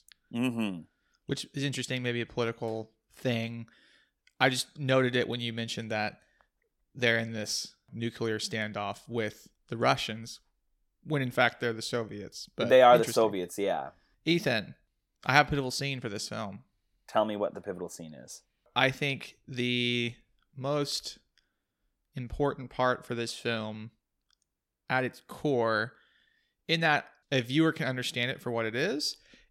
mm-hmm. which is interesting, maybe a political thing. i just noted it when you mentioned that they're in this nuclear standoff with the russians when, in fact, they're the soviets. But they are the soviets, yeah. ethan i have a pivotal scene for this film tell me what the pivotal scene is i think the most important part for this film at its core in that a viewer can understand it for what it is